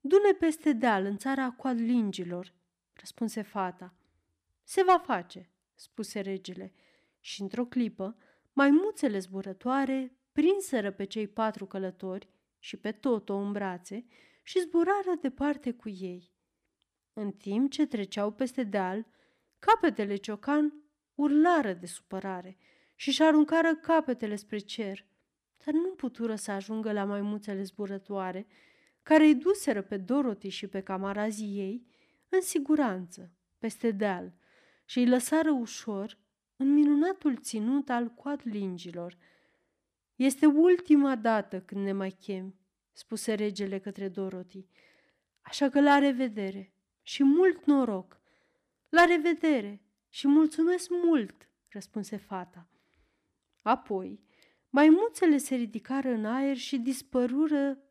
Dune peste deal, în țara coadlingilor," răspunse fata. Se va face," spuse regele. Și într-o clipă, maimuțele zburătoare prinseră pe cei patru călători și pe tot o îmbrațe și zburară departe cu ei. În timp ce treceau peste deal, Capetele ciocan urlară de supărare și și aruncară capetele spre cer, dar nu putură să ajungă la maimuțele zburătoare, care îi duseră pe Doroti și pe camarazii ei în siguranță, peste deal, și îi lăsară ușor în minunatul ținut al coadlingilor. Este ultima dată când ne mai chem, spuse regele către Dorotii, așa că la revedere și mult noroc!" La revedere și mulțumesc mult, răspunse fata. Apoi, maimuțele se ridicară în aer și dispărură